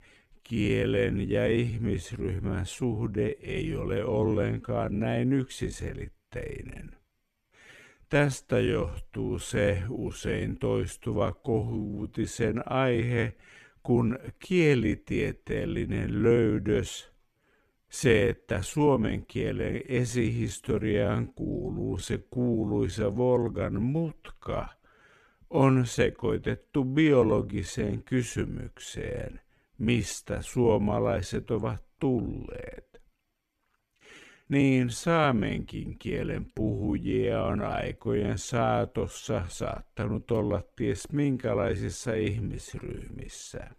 kielen ja ihmisryhmän suhde ei ole ollenkaan näin yksiselitteinen. Tästä johtuu se usein toistuva kohutututisen aihe, kun kielitieteellinen löydös se, että suomen kielen esihistoriaan kuuluu se kuuluisa Volgan mutka, on sekoitettu biologiseen kysymykseen, mistä suomalaiset ovat tulleet. Niin saamenkin kielen puhujia on aikojen saatossa saattanut olla ties minkälaisissa ihmisryhmissä.